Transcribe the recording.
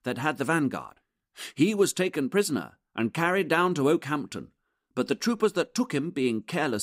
that had the vanguard he was taken prisoner and carried down to oakhampton but the troopers that took him being